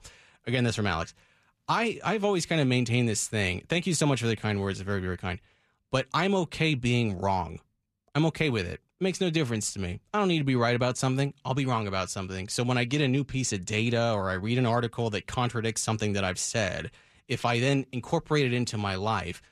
Again, that's from Alex. I, I've always kind of maintained this thing. Thank you so much for the kind words. Very, very kind. But I'm okay being wrong. I'm okay with it. it. makes no difference to me. I don't need to be right about something. I'll be wrong about something. So when I get a new piece of data or I read an article that contradicts something that I've said, if I then incorporate it into my life,